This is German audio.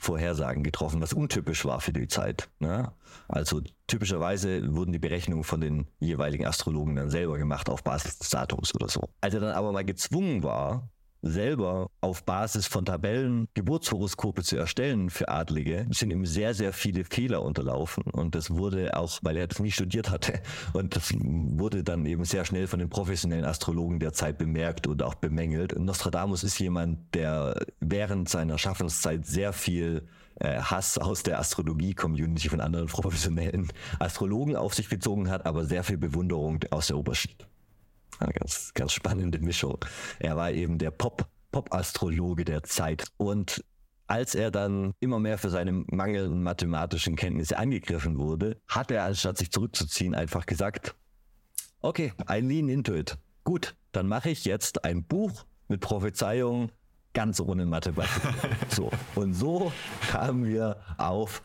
Vorhersagen getroffen, was untypisch war für die Zeit. Ne? Also typischerweise wurden die Berechnungen von den jeweiligen Astrologen dann selber gemacht auf Basis des Datums oder so. Als er dann aber mal gezwungen war, selber auf Basis von Tabellen Geburtshoroskope zu erstellen für Adlige, sind ihm sehr, sehr viele Fehler unterlaufen. Und das wurde auch, weil er das nie studiert hatte. Und das wurde dann eben sehr schnell von den professionellen Astrologen der Zeit bemerkt und auch bemängelt. Und Nostradamus ist jemand, der während seiner Schaffenszeit sehr viel äh, Hass aus der Astrologie-Community von anderen professionellen Astrologen auf sich gezogen hat, aber sehr viel Bewunderung aus der Oberschicht. Eine ganz, ganz spannende Mischung. Er war eben der Pop, Pop-Astrologe der Zeit. Und als er dann immer mehr für seine mangelnden mathematischen Kenntnisse angegriffen wurde, hat er, anstatt sich zurückzuziehen, einfach gesagt, okay, I lean into it. Gut, dann mache ich jetzt ein Buch mit Prophezeiungen. Ganz ohne Mathematik. so Und so kamen wir auf